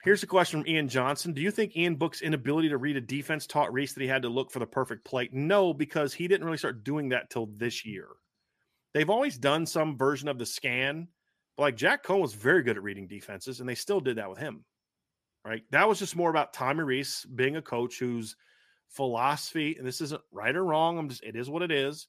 Here's a question from Ian Johnson. Do you think Ian Book's inability to read a defense taught Reese that he had to look for the perfect plate? No, because he didn't really start doing that till this year. They've always done some version of the scan, but like Jack Cole was very good at reading defenses and they still did that with him. Right. That was just more about Tommy Reese being a coach whose philosophy, and this isn't right or wrong. I'm just, it is what it is.